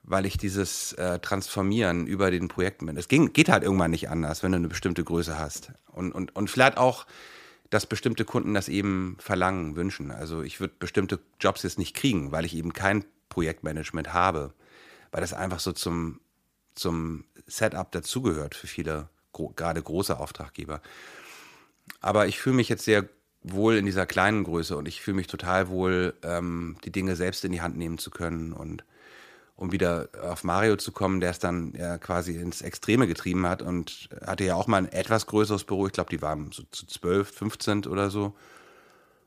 weil ich dieses äh, Transformieren über den projektmanagement Es ging, geht halt irgendwann nicht anders, wenn du eine bestimmte Größe hast. Und, und, und vielleicht auch, dass bestimmte Kunden das eben verlangen, wünschen. Also ich würde bestimmte Jobs jetzt nicht kriegen, weil ich eben kein Projektmanagement habe. Weil das einfach so zum, zum Setup dazugehört für viele, gro- gerade große Auftraggeber. Aber ich fühle mich jetzt sehr wohl in dieser kleinen Größe und ich fühle mich total wohl, ähm, die Dinge selbst in die Hand nehmen zu können und um wieder auf Mario zu kommen, der es dann ja quasi ins Extreme getrieben hat und hatte ja auch mal ein etwas größeres Büro. Ich glaube, die waren so zu so 12, 15 oder so.